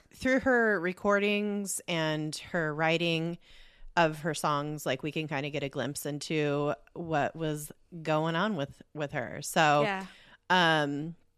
through her recordings and her writing of her songs like we can kind of get a glimpse into what was going on with with her so yeah. um